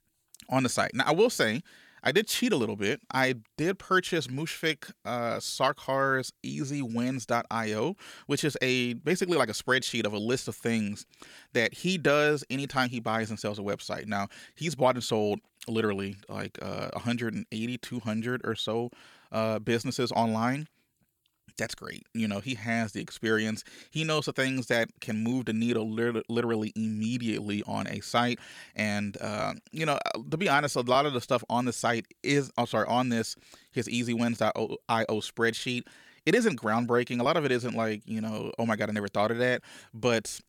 on the site. Now, I will say, I did cheat a little bit. I did purchase Mushfik uh, Sarkar's EasyWins.io, which is a basically like a spreadsheet of a list of things that he does anytime he buys and sells a website. Now, he's bought and sold literally like uh, 180, 200 or so uh, businesses online that's great you know he has the experience he knows the things that can move the needle literally immediately on a site and uh, you know to be honest a lot of the stuff on the site is i'm sorry on this his easy wins.io spreadsheet it isn't groundbreaking a lot of it isn't like you know oh my god i never thought of that but